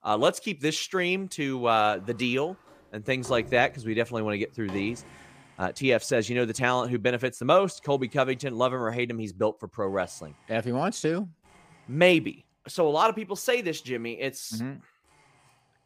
uh, let's keep this stream to uh, the deal and things like that because we definitely want to get through these uh, tf says you know the talent who benefits the most colby covington love him or hate him he's built for pro wrestling if he wants to maybe so a lot of people say this jimmy it's mm-hmm.